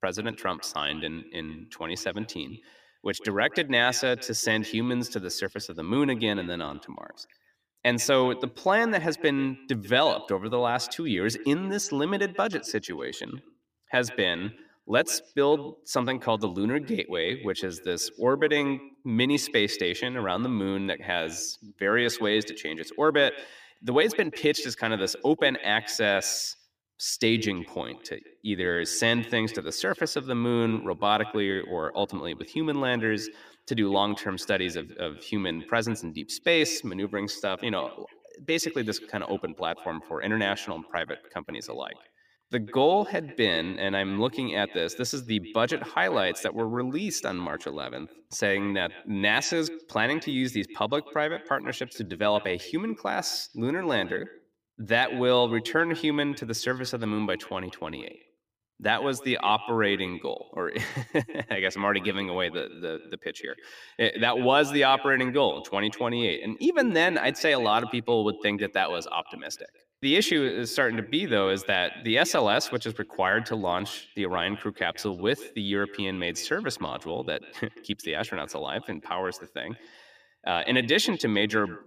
President Trump signed in, in 2017, which directed NASA to send humans to the surface of the moon again and then on to Mars. And so, the plan that has been developed over the last two years in this limited budget situation has been let's build something called the Lunar Gateway, which is this orbiting mini space station around the moon that has various ways to change its orbit. The way it's been pitched is kind of this open access staging point to. Either send things to the surface of the moon robotically or ultimately with human landers to do long term studies of, of human presence in deep space, maneuvering stuff, you know, basically this kind of open platform for international and private companies alike. The goal had been, and I'm looking at this this is the budget highlights that were released on March 11th, saying that NASA is planning to use these public private partnerships to develop a human class lunar lander that will return a human to the surface of the moon by 2028. That was the operating goal, or I guess I'm already giving away the, the, the pitch here. It, that was the operating goal in 2028. And even then, I'd say a lot of people would think that that was optimistic. The issue is starting to be, though, is that the SLS, which is required to launch the Orion crew capsule with the European made service module that keeps the astronauts alive and powers the thing, uh, in addition to major